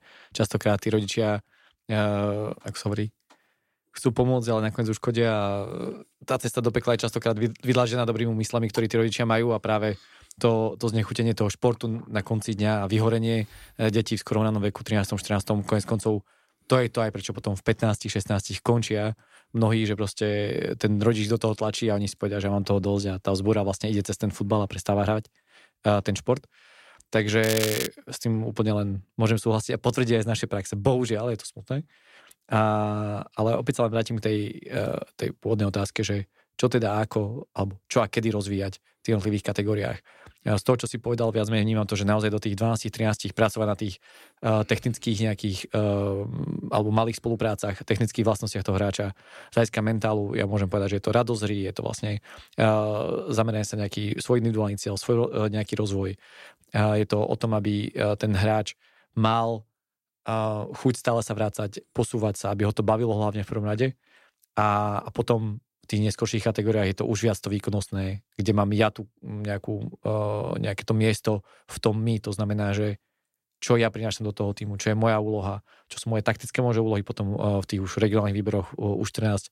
častokrát tí rodičia, ako sa hovorí, chcú pomôcť, ale nakoniec škodia a tá cesta do pekla je častokrát vydlažená dobrými myslami, ktorí tí rodičia majú a práve to, to, znechutenie toho športu na konci dňa a vyhorenie detí v skoronanom veku 13-14 konec koncov, to je to aj prečo potom v 15-16 končia mnohí, že proste ten rodič do toho tlačí a oni si že mám toho dosť a tá zbúra vlastne ide cez ten futbal a prestáva hrať ten šport. Takže s tým úplne len môžem súhlasiť a potvrdiť aj z našej praxe. Bohužiaľ, je to smutné. A, ale opäť sa len vrátim k tej, tej pôvodnej otázke, že čo teda ako alebo čo a kedy rozvíjať v tých kategoriách. kategóriách. Z toho, čo si povedal, viac menej vnímam to, že naozaj do tých 12-13 pracovať na tých uh, technických nejakých uh, alebo malých spoluprácach, technických vlastnostiach toho hráča, z mentálu, ja môžem povedať, že je to hry, je to vlastne uh, zameranie sa nejaký cieľ, svoj individuálny uh, cieľ, nejaký rozvoj. Uh, je to o tom, aby uh, ten hráč mal uh, chuť stále sa vrácať, posúvať sa, aby ho to bavilo hlavne v prvom rade a, a potom tých neskôrších kategóriách je to už viac to výkonnostné, kde mám ja tu uh, nejaké to miesto v tom my, to znamená, že čo ja prinášam do toho týmu, čo je moja úloha, čo sú moje taktické môže úlohy potom uh, v tých už regionálnych výberoch U14, uh, uh,